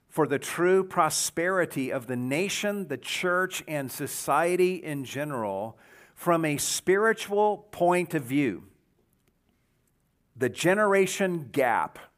for the true prosperity of the nation, the church, and society in general. From a spiritual point of view, the generation gap